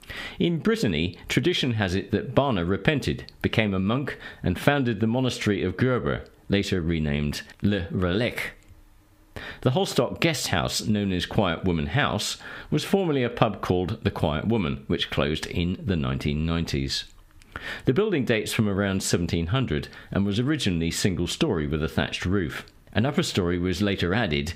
In Brittany, tradition has it that Barna repented, became a monk and founded the monastery of Gerber, later renamed Le Relic. The Holstock guest house, known as Quiet Woman House, was formerly a pub called The Quiet Woman, which closed in the 1990s. The building dates from around 1700 and was originally single-storey with a thatched roof. An upper story was later added,